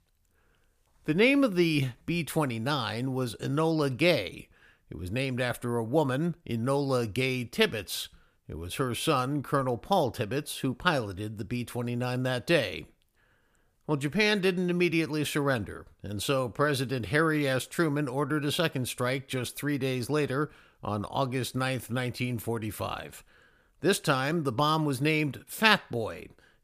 The name of the B 29 was Enola Gay. It was named after a woman, Enola Gay Tibbets. It was her son, Colonel Paul Tibbets, who piloted the B 29 that day. Well, Japan didn't immediately surrender, and so President Harry S. Truman ordered a second strike just 3 days later on August 9, 1945. This time, the bomb was named Fat Boy,